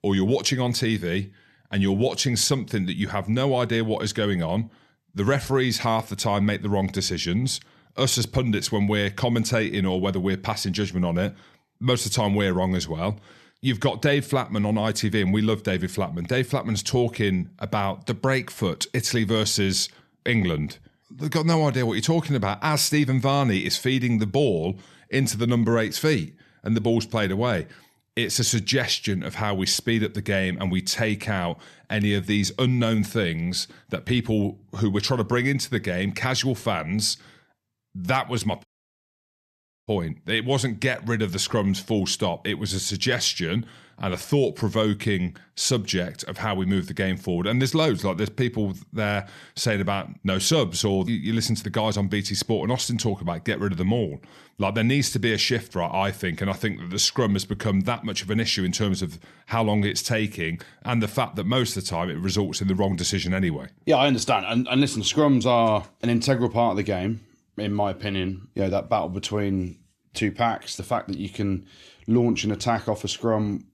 or you're watching on TV and you're watching something that you have no idea what is going on, the referees half the time make the wrong decisions. Us as pundits, when we're commentating or whether we're passing judgment on it, most of the time we're wrong as well. You've got Dave Flatman on ITV and we love David Flatman. Dave Flatman's talking about the break foot, Italy versus England. They've got no idea what you're talking about. As Stephen Varney is feeding the ball into the number eight's feet and the ball's played away, it's a suggestion of how we speed up the game and we take out any of these unknown things that people who were trying to bring into the game, casual fans, that was my point. It wasn't get rid of the scrums full stop, it was a suggestion. And a thought provoking subject of how we move the game forward. And there's loads, like, there's people there saying about no subs, or you, you listen to the guys on BT Sport and Austin talk about it, get rid of them all. Like, there needs to be a shift, right? I think. And I think that the scrum has become that much of an issue in terms of how long it's taking and the fact that most of the time it results in the wrong decision anyway. Yeah, I understand. And, and listen, scrums are an integral part of the game, in my opinion. You know, that battle between two packs, the fact that you can launch an attack off a scrum